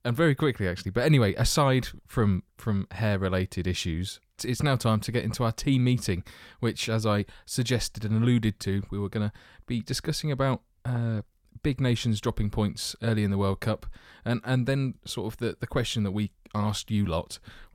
and very quickly, actually. But anyway, aside from, from hair related issues, it's now time to get into our team meeting, which, as I suggested and alluded to, we were going to be discussing about. Uh, Big nations dropping points early in the World Cup, and, and then sort of the the question that we asked you lot